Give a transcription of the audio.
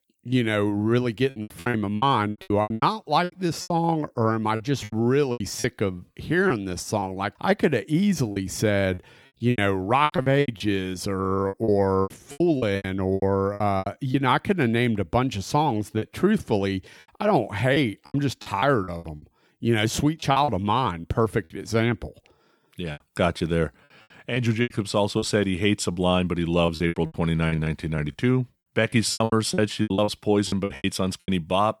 you know really get in the frame of mind do i not like this song or am i just really sick of hearing this song like i could have easily said you know rock of ages or, or fool in or uh, you know i could have named a bunch of songs that truthfully i don't hate i'm just tired of them you know sweet child of mine perfect example yeah got you there andrew jacobs also said he hates a blind but he loves april 29 1992 Becky Summers said she loves Poison but hates on Skinny Bop.